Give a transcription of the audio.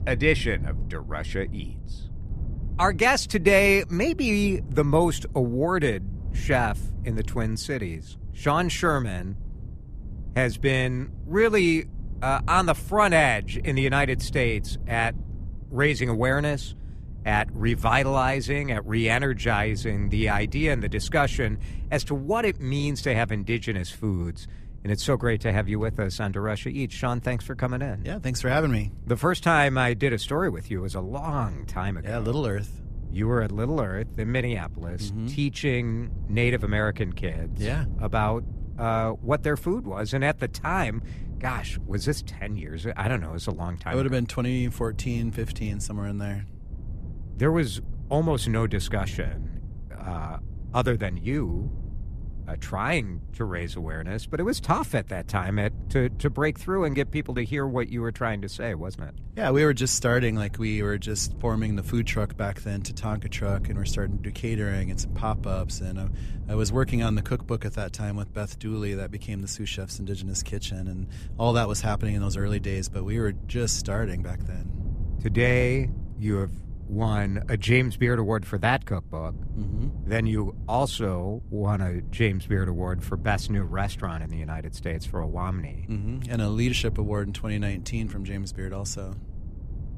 edition of Derussia Eats, our guest today may be the most awarded chef in the Twin Cities. Sean Sherman has been really. Uh, on the front edge in the United States at raising awareness, at revitalizing, at re-energizing the idea and the discussion as to what it means to have indigenous foods. And it's so great to have you with us on To Russia Eats. Sean, thanks for coming in. Yeah, thanks for having me. The first time I did a story with you was a long time ago. Yeah, Little Earth. You were at Little Earth in Minneapolis mm-hmm. teaching Native American kids yeah. about uh, what their food was and at the time gosh was this 10 years i don't know it was a long time it would have been 2014 15 somewhere in there there was almost no discussion uh, other than you uh, trying to raise awareness but it was tough at that time at, to to break through and get people to hear what you were trying to say wasn't it yeah we were just starting like we were just forming the food truck back then to tonka truck and we're starting to do catering and some pop-ups and i, I was working on the cookbook at that time with beth dooley that became the sous-chef's indigenous kitchen and all that was happening in those early days but we were just starting back then today you have Won a James Beard Award for that cookbook. Mm-hmm. Then you also won a James Beard Award for best new restaurant in the United States for a Mm-hmm. and a Leadership Award in 2019 from James Beard also.